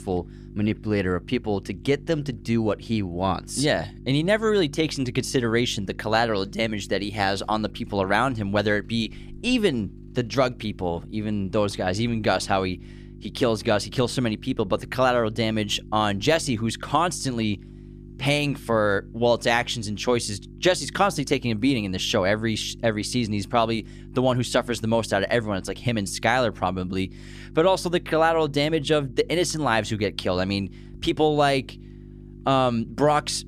manipulator of people to get them to do what he wants. Yeah. And he never really takes into consideration the collateral the damage that he has on the people around him, whether it be even the drug people, even those guys, even Gus, how he he kills Gus. He kills so many people, but the collateral damage on Jesse, who's constantly paying for Walt's actions and choices, Jesse's constantly taking a beating in this show. Every every season, he's probably the one who suffers the most out of everyone. It's like him and Skyler, probably, but also the collateral damage of the innocent lives who get killed. I mean, people like um, Brock's